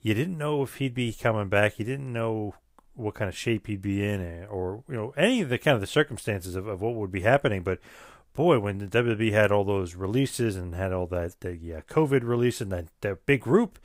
didn't know if he'd be coming back. You didn't know what kind of shape he'd be in, or you know, any of the kind of the circumstances of, of what would be happening. But boy when the wb had all those releases and had all that the yeah, covid release and that, that big group